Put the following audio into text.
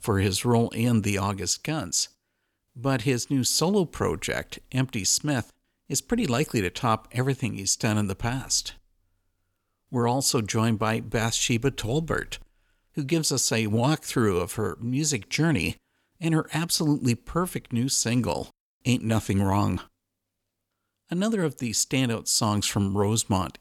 for his role in The August Guns, but his new solo project, Empty Smith, is pretty likely to top everything he's done in the past. We're also joined by Bathsheba Tolbert, who gives us a walkthrough of her music journey and her absolutely perfect new single, Ain't Nothing Wrong. Another of the standout songs from Rosemont